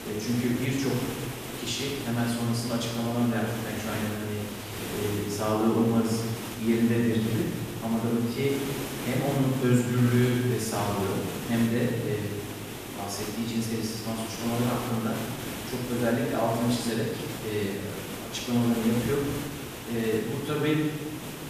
e, çünkü birçok kişi hemen sonrasında açıklamalar da yaptı Peng Shuai'nin hani e, sağlığı umarız yerindedir gibi ama WTA hem onun özgürlüğü ve sağlığı hem de e, Bahsettiği cinsel istismar suçlamaları hakkında çok özellikle altını çizerek e, açıklamalarını yapıyor. E, bu tabi